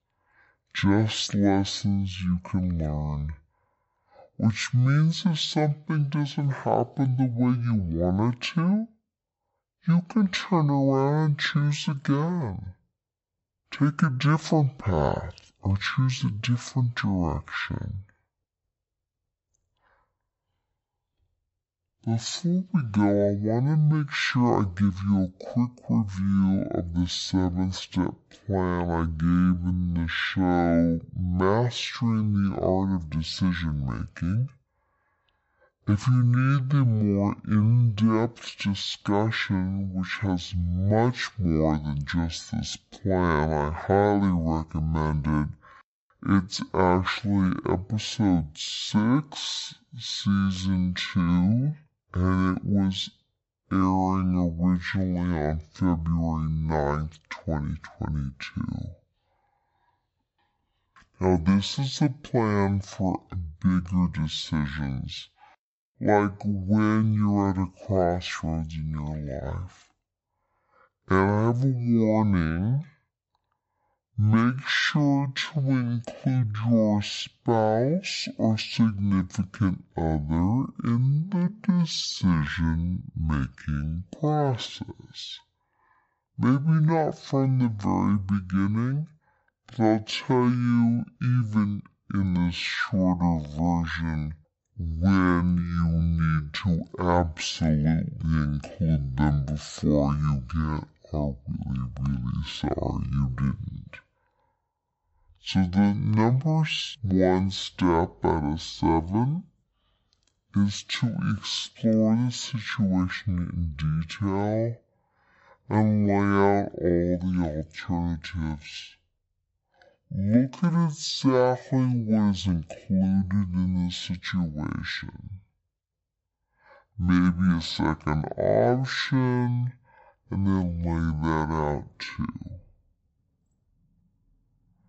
just lessons you can learn. Which means if something doesn't happen the way you want it to, you can turn around and choose again. Take a different path or choose a different direction. Before we go, I want to make sure I give you a quick review of the seven step plan I gave in the show, Mastering the Art of Decision Making. If you need the more in depth discussion, which has much more than just this plan, I highly recommend it. It's actually episode six, season two, and it was airing originally on February 9th, 2022. Now, this is a plan for bigger decisions, like when you're at a crossroads in your life. And I have a warning make sure to include your spouse or significant other in the decision making process. Maybe not from the very beginning. But I'll tell you even in this shorter version when you need to absolutely include them before you get, are really, really sorry you didn't. So the number one step out of seven is to explore the situation in detail and lay out all the alternatives. Look at exactly what is included in the situation. Maybe a second option and then lay that out too.